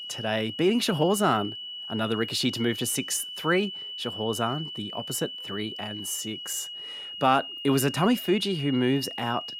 today beating Shahorzan. Another Rikishi to move to 6 3, Shahorzan, the opposite 3 and 6. But it was Atami Fuji who moves out